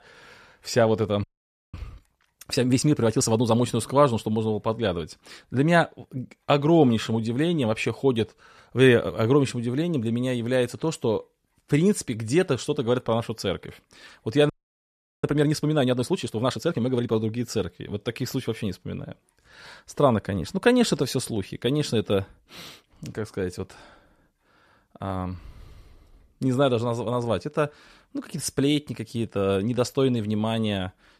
вся вот эта... Вся, весь мир превратился в одну замочную скважину, чтобы можно было подглядывать. Для меня огромнейшим удивлением вообще ходит... Огромнейшим удивлением для меня является то, что в принципе, где-то что-то говорят про нашу церковь. Вот я, например, не вспоминаю ни одной случаи, что в нашей церкви мы говорили про другие церкви. Вот таких случаев вообще не вспоминаю. Странно, конечно. Ну, конечно, это все слухи. Конечно, это, как сказать, вот, а, не знаю даже назвать. Это ну, какие-то сплетни какие-то, недостойные внимания,